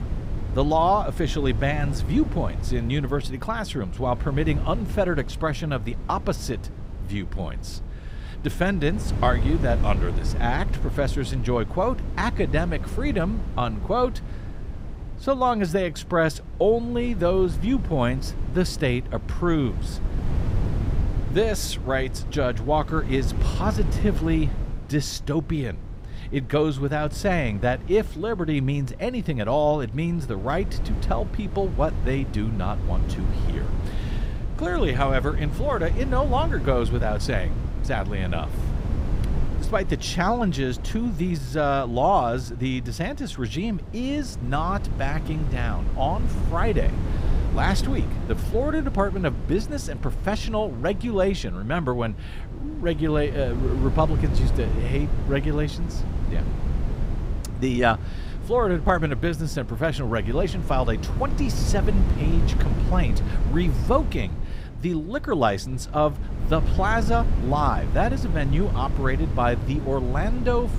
The law officially bans viewpoints in university classrooms while permitting unfettered expression of the opposite viewpoints. Defendants argue that under this act, professors enjoy, quote, academic freedom, unquote. So long as they express only those viewpoints the state approves. This, writes Judge Walker, is positively dystopian. It goes without saying that if liberty means anything at all, it means the right to tell people what they do not want to hear. Clearly, however, in Florida, it no longer goes without saying, sadly enough. Despite the challenges to these uh, laws, the DeSantis regime is not backing down. On Friday, last week, the Florida Department of Business and Professional Regulation, remember when regula- uh, Republicans used to hate regulations? Yeah. The uh, Florida Department of Business and Professional Regulation filed a 27 page complaint revoking the liquor license of The Plaza Live. That is a venue operated by the Orlando